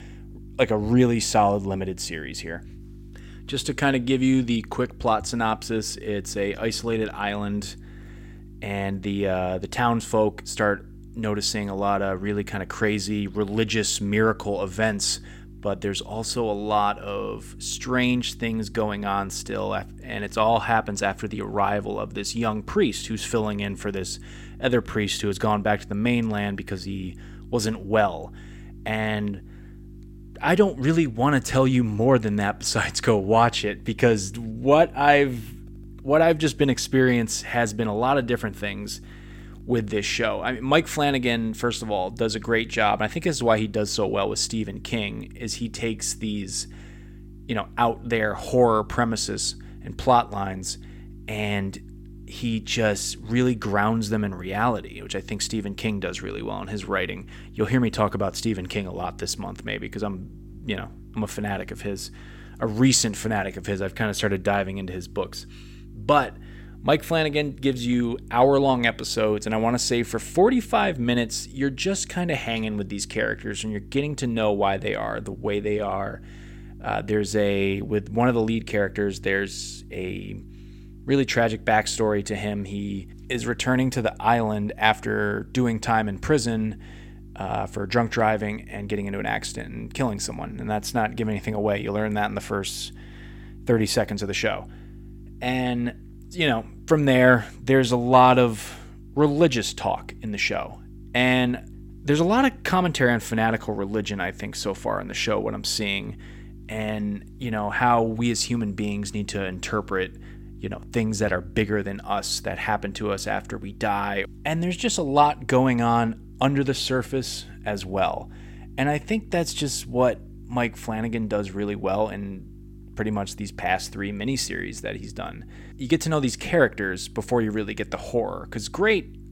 like a really solid limited series here. Just to kind of give you the quick plot synopsis: It's a isolated island, and the uh, the townsfolk start noticing a lot of really kind of crazy religious miracle events but there's also a lot of strange things going on still and it all happens after the arrival of this young priest who's filling in for this other priest who has gone back to the mainland because he wasn't well and i don't really want to tell you more than that besides go watch it because what i've what i've just been experiencing has been a lot of different things with this show. I mean Mike Flanagan first of all does a great job. And I think this is why he does so well with Stephen King is he takes these you know out there horror premises and plot lines and he just really grounds them in reality, which I think Stephen King does really well in his writing. You'll hear me talk about Stephen King a lot this month maybe because I'm, you know, I'm a fanatic of his a recent fanatic of his. I've kind of started diving into his books. But Mike Flanagan gives you hour long episodes, and I want to say for 45 minutes, you're just kind of hanging with these characters and you're getting to know why they are the way they are. Uh, there's a, with one of the lead characters, there's a really tragic backstory to him. He is returning to the island after doing time in prison uh, for drunk driving and getting into an accident and killing someone, and that's not giving anything away. You learn that in the first 30 seconds of the show. And you know from there there's a lot of religious talk in the show and there's a lot of commentary on fanatical religion i think so far in the show what i'm seeing and you know how we as human beings need to interpret you know things that are bigger than us that happen to us after we die and there's just a lot going on under the surface as well and i think that's just what mike flanagan does really well and pretty much these past three miniseries that he's done. You get to know these characters before you really get the horror. Cause great